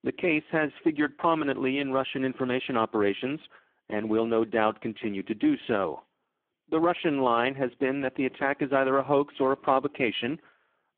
The case has figured prominently in Russian information operations and will no doubt continue to do so. The Russian line has been that the attack is either a hoax or a provocation.